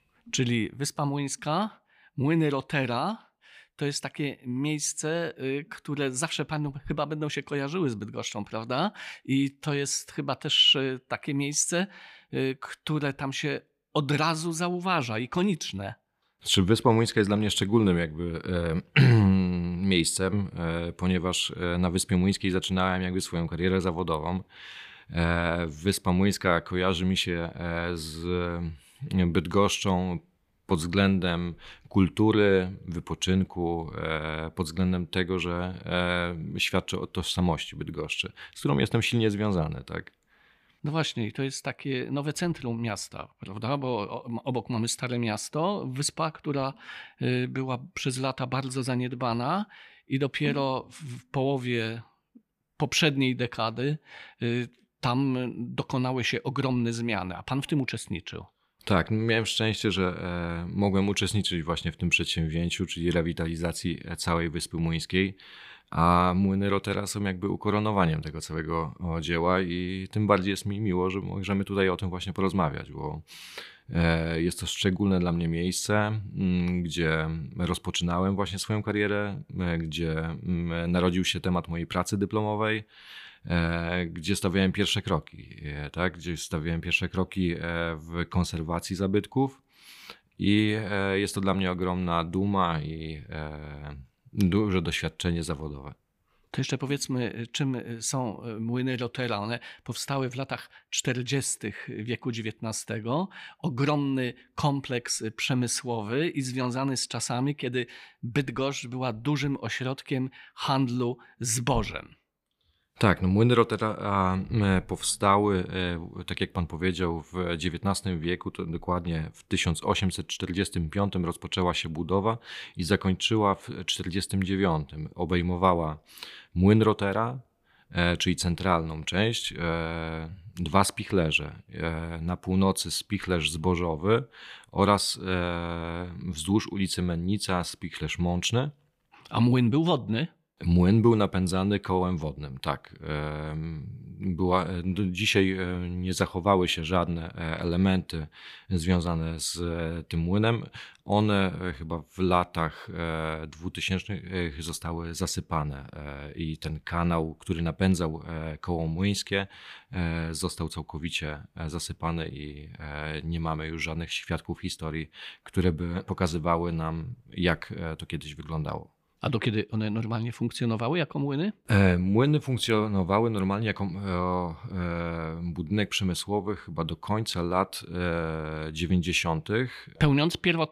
Czyli Wyspa Młyńska, Młyny Rotera, to jest takie miejsce, które zawsze panu chyba będą się kojarzyły z Bydgoszczą, prawda? I to jest chyba też takie miejsce, które tam się... Od razu zauważa i konieczne. Wyspa Muńska jest dla mnie szczególnym jakby e, miejscem, e, ponieważ na Wyspie Muńskiej zaczynałem jakby swoją karierę zawodową. E, Wyspa Muńska kojarzy mi się z Bydgoszczą pod względem kultury, wypoczynku, e, pod względem tego, że e, świadczy o tożsamości Bydgoszczy, z którą jestem silnie związany. tak? No właśnie, to jest takie nowe centrum miasta, prawda? Bo obok mamy stare miasto, wyspa, która była przez lata bardzo zaniedbana, i dopiero w połowie poprzedniej dekady tam dokonały się ogromne zmiany, a pan w tym uczestniczył. Tak, miałem szczęście, że mogłem uczestniczyć właśnie w tym przedsięwzięciu, czyli rewitalizacji całej Wyspy Muńskiej. A młyny Rotera są jakby ukoronowaniem tego całego dzieła i tym bardziej jest mi miło, że możemy tutaj o tym właśnie porozmawiać, bo jest to szczególne dla mnie miejsce, gdzie rozpoczynałem właśnie swoją karierę, gdzie narodził się temat mojej pracy dyplomowej, gdzie stawiałem pierwsze kroki, tak? gdzie stawiałem pierwsze kroki w konserwacji zabytków. I jest to dla mnie ogromna duma i Duże doświadczenie zawodowe. To jeszcze powiedzmy czym są młyny loteralne powstały w latach 40 wieku XIX. Ogromny kompleks przemysłowy i związany z czasami kiedy Bydgoszcz była dużym ośrodkiem handlu zbożem. Tak, no młyny rotera powstały, tak jak pan powiedział, w XIX wieku, to dokładnie w 1845 rozpoczęła się budowa i zakończyła w 49. Obejmowała młyn rotera, czyli centralną część, dwa spichlerze, na północy spichlerz zbożowy oraz wzdłuż ulicy Mennica spichlerz mączny. A młyn był wodny? Młyn był napędzany kołem wodnym. tak. Była, dzisiaj nie zachowały się żadne elementy związane z tym młynem. One chyba w latach 2000 zostały zasypane. I ten kanał, który napędzał koło młyńskie, został całkowicie zasypany. I nie mamy już żadnych świadków historii, które by pokazywały nam, jak to kiedyś wyglądało. A do kiedy one normalnie funkcjonowały jako młyny? E, młyny funkcjonowały normalnie jako o, e, budynek przemysłowy chyba do końca lat e, 90. Pełniąc